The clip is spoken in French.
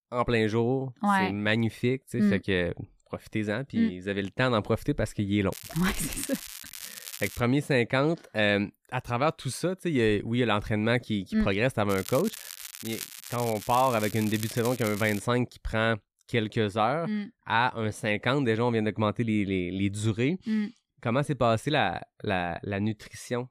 En plein jour, ouais. c'est magnifique. Mm. Fait que, euh, profitez-en puis mm. vous avez le temps d'en profiter parce qu'il est long. Oui, c'est ça. fait que premier 50, euh, à travers tout ça, y a, oui, il y a l'entraînement qui, qui mm. progresse avec un coach. Mais quand on part avec une début de saison qui a un 25 qui prend quelques heures mm. à un 50, déjà on vient d'augmenter les, les, les durées. Mm. Comment s'est passée la, la, la nutrition?